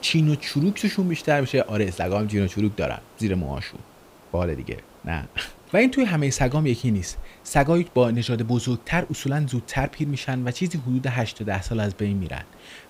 چین و چروک توشون بیشتر میشه آره سگام چین و چروک دارن زیر موهاشون باله دیگه نه و این توی همه سگام یکی نیست سگای با نژاد بزرگتر اصولا زودتر پیر میشن و چیزی حدود 8 ده سال از بین میرن